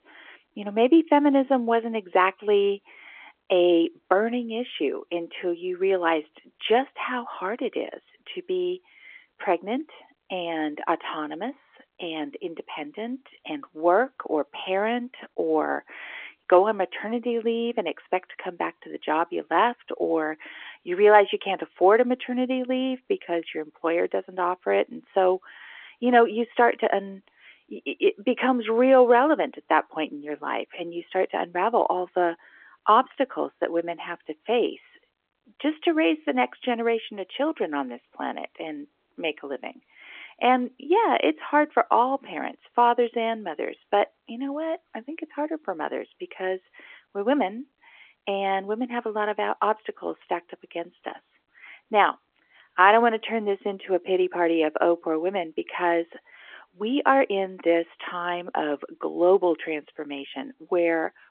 you know, maybe feminism wasn't exactly a burning issue until you realized just how hard it is to be pregnant and autonomous and independent and work or parent or go on maternity leave and expect to come back to the job you left or you realize you can't afford a maternity leave because your employer doesn't offer it and so you know, you start to un- it becomes real relevant at that point in your life, and you start to unravel all the obstacles that women have to face just to raise the next generation of children on this planet and make a living. And yeah, it's hard for all parents, fathers and mothers, but you know what? I think it's harder for mothers because we're women, and women have a lot of obstacles stacked up against us. Now, I don't want to turn this into a pity party of oh, poor women, because we are in this time of global transformation where